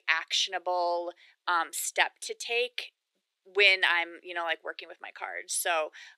actionable um, step to take when i'm you know like working with my cards so